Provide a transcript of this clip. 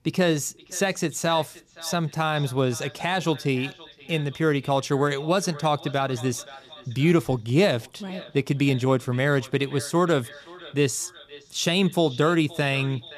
because sex itself sometimes was a casualty in the purity culture where it wasn't talked about as this beautiful gift right. that could be enjoyed for marriage but it was sort of this shameful dirty thing